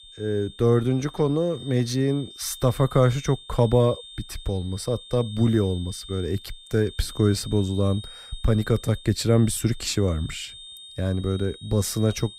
Dördüncü konu Mecik'in staff'a karşı çok kaba bir tip olması hatta bully olması böyle ekipte psikolojisi bozulan panik atak geçiren bir sürü kişi varmış. Yani böyle basına çok